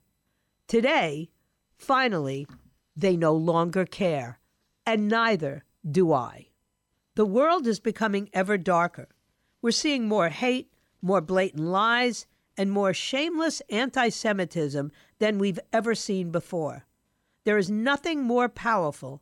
Today, finally, they no longer care, and neither do I. The world is becoming ever darker. We're seeing more hate, more blatant lies, and more shameless anti Semitism than we've ever seen before. There is nothing more powerful.